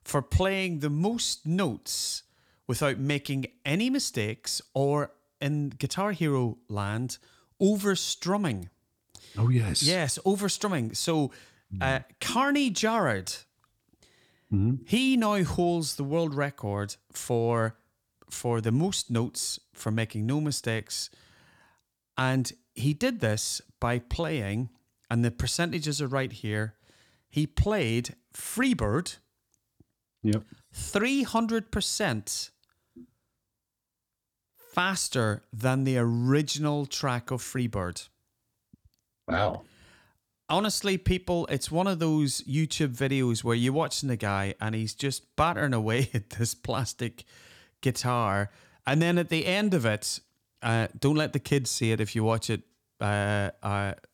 for playing the most notes without making any mistakes or in guitar hero land overstrumming. oh yes yes over strumming so yeah. uh, carney jarrett mm-hmm. he now holds the world record for for the most notes for making no mistakes and he did this by playing and the percentages are right here he played freebird Yep, 300% faster than the original track of Freebird. Wow. wow. Honestly, people, it's one of those YouTube videos where you're watching the guy and he's just battering away at this plastic guitar. And then at the end of it, uh, don't let the kids see it if you watch it, uh,